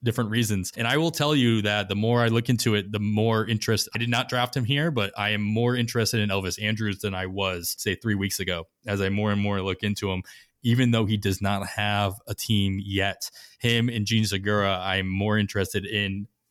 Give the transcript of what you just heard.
different reasons. And I will tell you that the more I look into it, the more interest I did not draft him here, but I am more interested in Elvis Andrews than I was, say, three weeks ago, as I more and more look into him, even though he does not have a team yet. Him and Gene Segura, I'm more interested in